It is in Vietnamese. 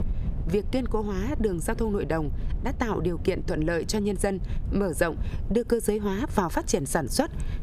Việc kiên cố hóa đường giao thông nội đồng đã tạo điều kiện thuận lợi cho nhân dân mở rộng, đưa cơ giới hóa vào phát triển sản xuất,